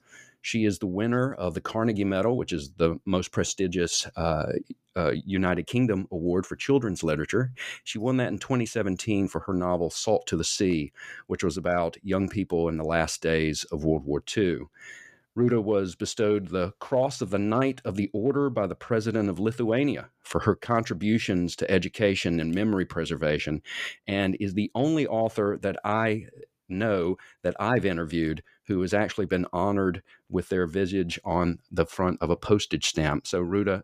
She is the winner of the Carnegie Medal, which is the most prestigious uh, uh, United Kingdom award for children's literature. She won that in 2017 for her novel Salt to the Sea, which was about young people in the last days of World War II. Ruta was bestowed the Cross of the Knight of the Order by the President of Lithuania for her contributions to education and memory preservation, and is the only author that I know that I've interviewed. Who has actually been honored with their visage on the front of a postage stamp? So, Ruta,